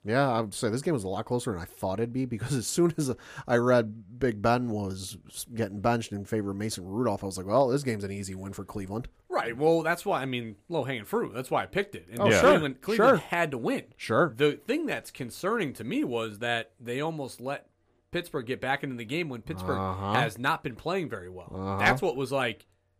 Yeah, I would say this game was a lot closer than I thought it'd be because as soon as I read Big Ben was getting benched in favor of Mason Rudolph, I was like, well, this game's an easy win for Cleveland. Right. Well, that's why, I mean, low hanging fruit. That's why I picked it. And oh, yeah. sure. Cleveland, Cleveland sure. had to win. Sure. The thing that's concerning to me was that they almost let Pittsburgh get back into the game when Pittsburgh uh-huh. has not been playing very well. Uh-huh. That's what was like.